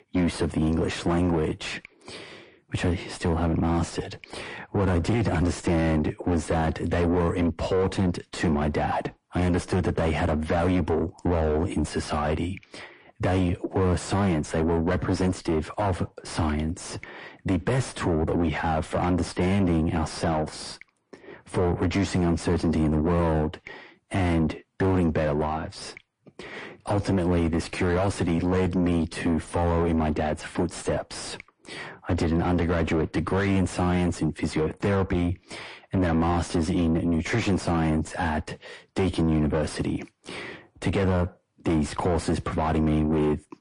use of the English language, which I still haven't mastered. What I did understand was that they were important to my dad. I understood that they had a valuable role in society. They were science, they were representative of science, the best tool that we have for understanding ourselves, for reducing uncertainty in the world and building better lives. Ultimately, this curiosity led me to follow in my dad's footsteps. I did an undergraduate degree in science in physiotherapy and then a master's in nutrition science at Deakin University. Together, these courses provided me with